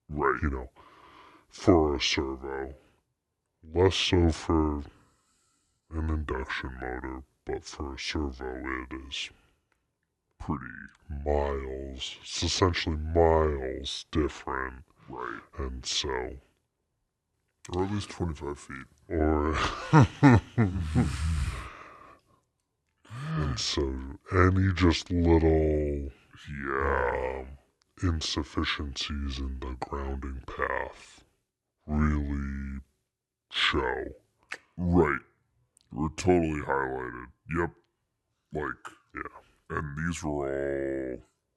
right you know for a servo, less so for an induction motor, but for a servo it is pretty miles it's essentially miles different right and so or at least twenty five feet or and so any just little yeah. Um, Insufficiencies in the grounding path really show, right? We're totally highlighted. Yep, like yeah, and these were all